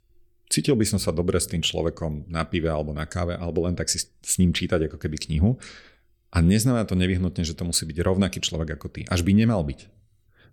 cítil by som sa dobre s tým človekom na pive alebo na káve, alebo len tak si s, s ním čítať ako keby knihu. A neznamená to nevyhnutne, že to musí byť rovnaký človek ako ty. Až by nemal byť.